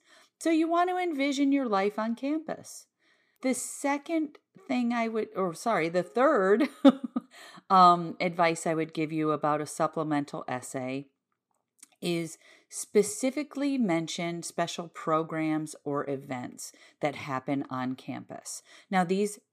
So, you want to envision your life on campus. The second thing I would, or sorry, the third um, advice I would give you about a supplemental essay is specifically mention special programs or events that happen on campus. Now, these